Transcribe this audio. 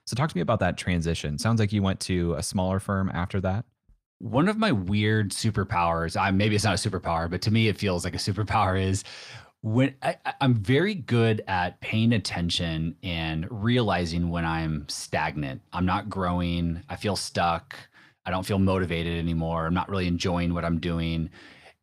So talk to me about that transition. Sounds like you went to a smaller firm after that. One of my weird superpowers, I maybe it's not a superpower, but to me it feels like a superpower is when I, I'm very good at paying attention and realizing when I'm stagnant. I'm not growing. I feel stuck. I don't feel motivated anymore. I'm not really enjoying what I'm doing